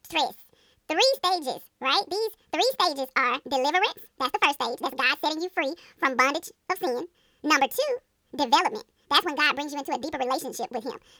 tres three stages right these Three stages are deliverance. That's the first stage. That's God setting you free from bondage of sin. Number two, development. That's when God brings you into a deeper relationship with Him.